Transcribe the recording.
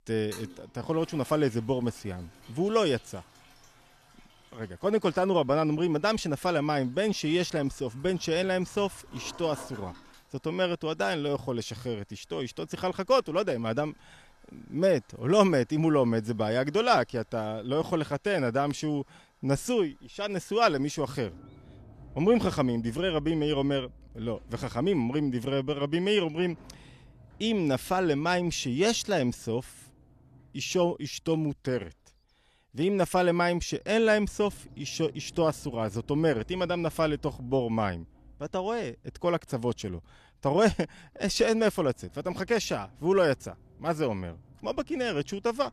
את, אתה יכול לראות שהוא נפל לאיזה בור מסוים, והוא לא יצא. רגע, קודם כל, תענו רבנן, אומרים, אדם שנפל למים, בין שיש להם סוף, בין שאין להם סוף, אשתו אסורה. זאת אומרת, הוא עדיין לא יכול לשחרר את אשתו, אשתו צריכה לחכות, הוא לא יודע אם האדם מת או לא מת, אם הוא לא מת, זו בעיה גדולה, כי אתה לא יכול לחתן אדם שהוא נשוי, אישה נשואה למישהו אחר. אומרים חכמים, דברי רבי מאיר אומר, לא, וחכמים אומרים דברי רבי מאיר, אומרים אם נפל למים שיש להם סוף, אישו אשתו מותרת ואם נפל למים שאין להם סוף, אישו, אשתו אסורה זאת אומרת, אם אדם נפל לתוך בור מים ואתה רואה את כל הקצוות שלו אתה רואה שאין מאיפה לצאת ואתה מחכה שעה, והוא לא יצא מה זה אומר? כמו בכנרת שהוא טבע